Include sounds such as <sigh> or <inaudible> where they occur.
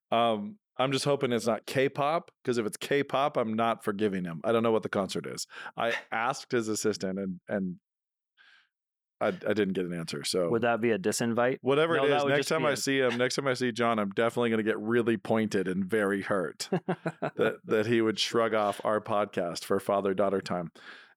Um, I'm just hoping it's not K pop because if it's K pop, I'm not forgiving him. I don't know what the concert is. I asked his assistant and and I, I didn't get an answer. So Would that be a disinvite? Whatever no, it is, that next time I see him, <laughs> next time I see John, I'm definitely going to get really pointed and very hurt that, <laughs> that he would shrug off our podcast for father daughter time.